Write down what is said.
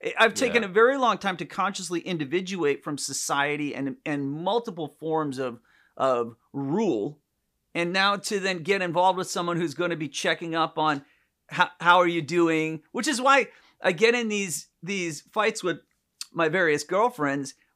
I've yeah. taken a very long time to consciously individuate from society and, and multiple forms of of rule. And now to then get involved with someone who's gonna be checking up on how, how are you doing, which is why I get in these, these fights with my various girlfriends